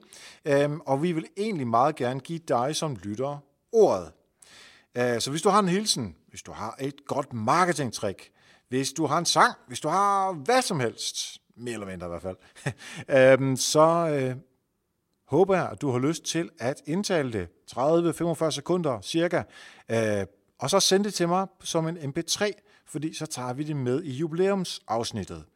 Og vi vil egentlig meget gerne give dig som lytter ordet. Så hvis du har en hilsen, hvis du har et godt marketingtrik, hvis du har en sang, hvis du har hvad som helst, mere eller mindre i hvert fald, så håber jeg, at du har lyst til at indtale det. 30-45 sekunder cirka. Og så sende det til mig som en mp 3 fordi så tager vi det med i jubilæumsafsnittet.